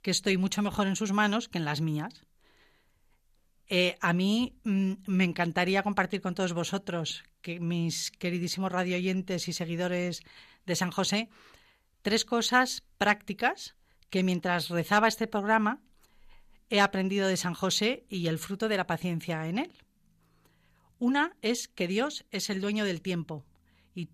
que estoy mucho mejor en sus manos que en las mías. Eh, a mí mmm, me encantaría compartir con todos vosotros, que mis queridísimos radio oyentes... ...y seguidores de San José, tres cosas prácticas que mientras rezaba este programa... He aprendido de San José y el fruto de la paciencia en él. Una es que Dios es el dueño del tiempo y